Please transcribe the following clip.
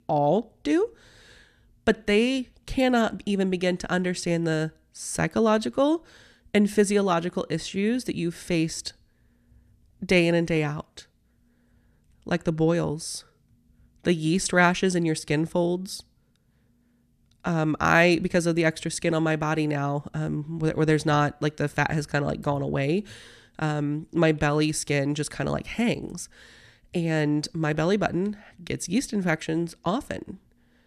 all do. But they cannot even begin to understand the psychological and physiological issues that you've faced day in and day out. Like the boils, the yeast rashes in your skin folds. Um I because of the extra skin on my body now, um where, where there's not like the fat has kind of like gone away. Um, my belly skin just kind of like hangs, and my belly button gets yeast infections often.